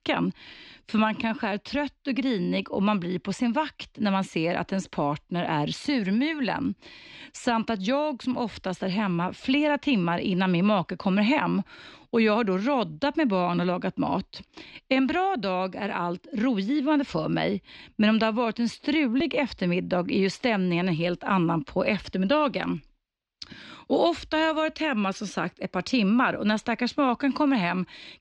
För Man kanske är trött och grinig och man blir på sin vakt när man ser att ens partner är surmulen. Samt att jag som oftast är hemma flera timmar innan min make kommer hem och jag har då roddat med barn och lagat mat. En bra dag är allt rogivande för mig, men om det har varit en strulig eftermiddag är ju stämningen en helt annan på eftermiddagen. Och ofta har jag varit hemma som sagt ett par timmar och när stackars maken kommer hem